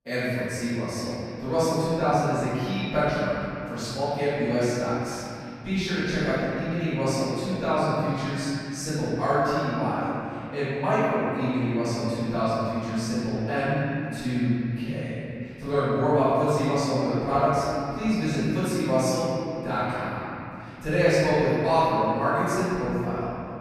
and FTSE Russell. The Russell 2000 is a key benchmark for small cap US stocks. Be sure to check out the E-mini Russell 2000 Futures symbol R-T-Y and micro E-mini Russell 2000 Futures symbol M-2-K. To learn more about Footsie Russell and their products, please visit ftserussell.com. Today I spoke with author of Markets in Profile